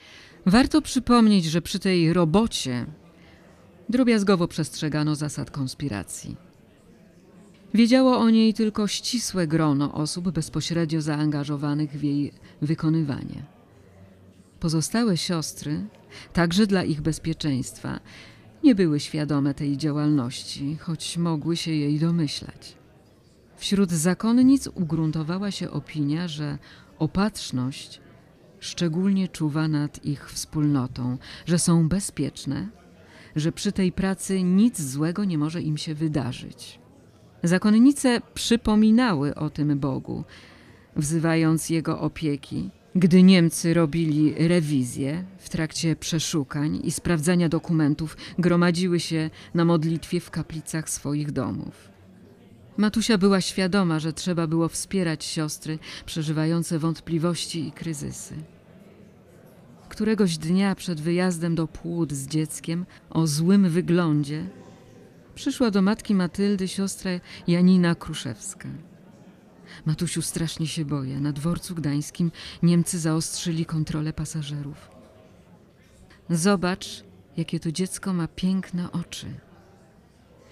Warto przypomnieć, że przy tej „robocie” drobiazgowo przestrzegano zasad konspiracji. Wiedziało o niej tylko ścisłe grono osób bezpośrednio zaangażowanych w jej wykonywanie. Pozostałe siostry, także dla ich bezpieczeństwa, nie były świadome tej działalności, choć mogły się jej domyślać. Wśród zakonnic ugruntowała się opinia, że opatrzność szczególnie czuwa nad ich wspólnotą, że są bezpieczne, że przy tej pracy nic złego nie może im się wydarzyć. Zakonnice przypominały o tym Bogu, wzywając jego opieki, gdy Niemcy robili rewizje, w trakcie przeszukań i sprawdzania dokumentów gromadziły się na modlitwie w kaplicach swoich domów. Matusia była świadoma, że trzeba było wspierać siostry przeżywające wątpliwości i kryzysy. Któregoś dnia przed wyjazdem do płód z dzieckiem o złym wyglądzie przyszła do matki Matyldy siostra Janina Kruszewska. Matusiu strasznie się boje. Na dworcu gdańskim Niemcy zaostrzyli kontrolę pasażerów. Zobacz, jakie to dziecko ma piękne oczy.